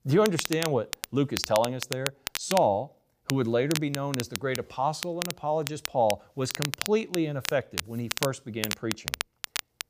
do you understand what luke is telling us there Saul who would later be known as the great apostle and apologist Paul was completely ineffective when he first began preaching.